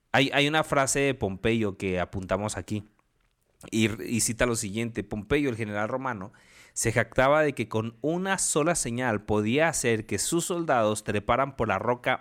Hay, hay una frase de Pompeyo que apuntamos aquí y, y cita lo siguiente. Pompeyo, el general romano, se jactaba de que con una sola señal podía hacer que sus soldados treparan por la roca